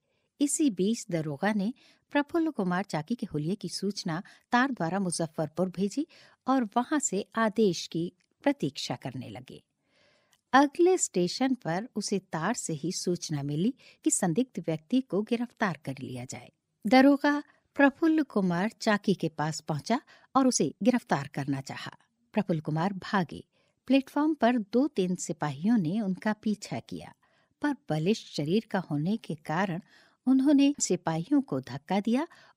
इसी बीच दरोगा ने प्रफुल्ल कुमार चाकी के होलिये की सूचना तार द्वारा मुजफ्फरपुर भेजी और वहां से आदेश की प्रतीक्षा करने लगे अगले स्टेशन पर उसे तार से ही सूचना मिली कि संदिग्ध व्यक्ति को गिरफ्तार कर लिया जाए दरोगा प्रफुल्ल कुमार चाकी के पास पहुंचा और उसे गिरफ्तार करना चाहा। प्रफुल्ल कुमार भागे प्लेटफॉर्म पर दो तीन सिपाहियों ने उनका पीछा किया पर बलिष्ठ शरीर का होने के कारण उन्होंने सिपाहियों को धक्का दिया